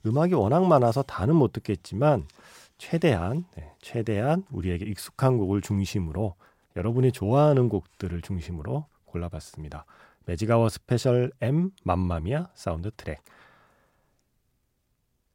음악이 워낙 많아서 다는 못 듣겠지만 최대한, 최대한 우리에게 익숙한 곡을 중심으로 여러분이 좋아하는 곡들을 중심으로 골라봤습니다 매직아워 스페셜 M 맘마미아 사운드트랙